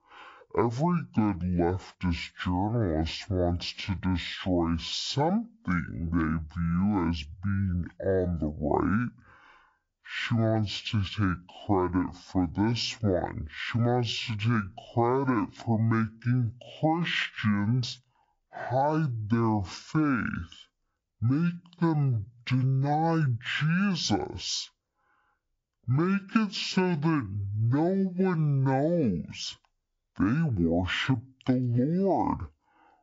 Every good leftist journalist wants to destroy something they view as being on the right. She wants to take credit for this one. She wants to take credit for making Christians hide their faith, make them deny Jesus, make it so that no one knows they worship the Lord